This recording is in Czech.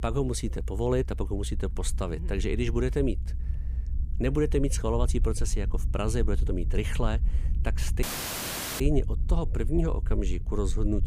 Pak ho musíte povolit a pak ho musíte postavit. Mm-hmm. Takže i když budete mít. Nebudete mít schvalovací procesy jako v Praze, budete to mít rychle, tak stejně od toho prvního okamžiku